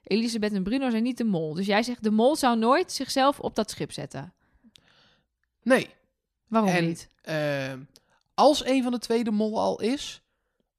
Elisabeth en Bruno zijn niet de mol. Dus jij zegt, de mol zou nooit zichzelf op dat schip zetten. Nee. Waarom en, niet? Uh, als een van de twee de mol al is,